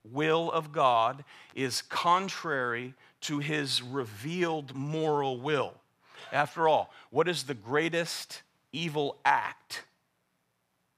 will of God is contrary. To his revealed moral will. After all, what is the greatest evil act